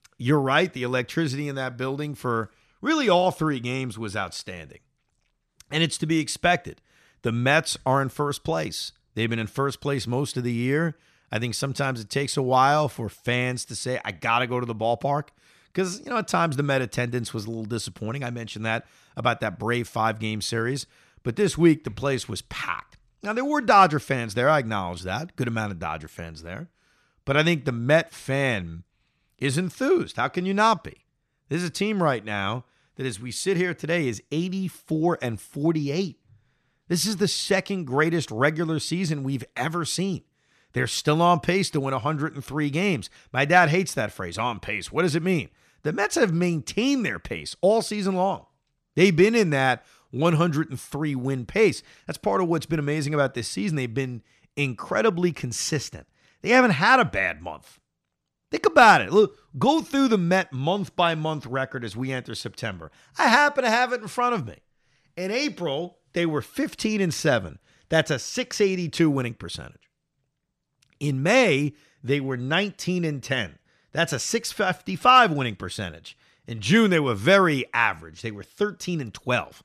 You're right, the electricity in that building for Really, all three games was outstanding. And it's to be expected. The Mets are in first place. They've been in first place most of the year. I think sometimes it takes a while for fans to say, I got to go to the ballpark. Because, you know, at times the Met attendance was a little disappointing. I mentioned that about that brave five game series. But this week, the place was packed. Now, there were Dodger fans there. I acknowledge that. Good amount of Dodger fans there. But I think the Met fan is enthused. How can you not be? There's a team right now. That as we sit here today is 84 and 48. This is the second greatest regular season we've ever seen. They're still on pace to win 103 games. My dad hates that phrase, on pace. What does it mean? The Mets have maintained their pace all season long, they've been in that 103 win pace. That's part of what's been amazing about this season. They've been incredibly consistent, they haven't had a bad month. Think about it. Look, go through the Met month by month record as we enter September. I happen to have it in front of me. In April, they were 15 and 7. That's a 682 winning percentage. In May, they were 19 and 10. That's a 655 winning percentage. In June, they were very average. They were 13 and 12.